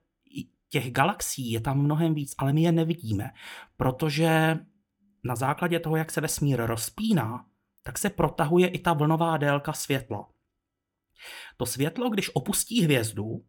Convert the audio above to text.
těch galaxií je tam mnohem víc, ale my je nevidíme, protože na základě toho, jak se vesmír rozpíná, tak se protahuje i ta vlnová délka světla. To světlo, když opustí hvězdu,